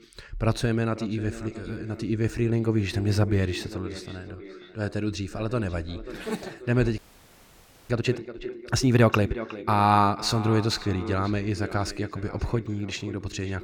pracujeme na ty IV ve Freelingový, že tam mě zabije, když se tohle dostane do, je éteru dřív, ale to nevadí. Jdeme teďka točit s ní videoklip a Sondru je to skvělý. Děláme i zakázky jakoby obchodní, když někdo potřebuje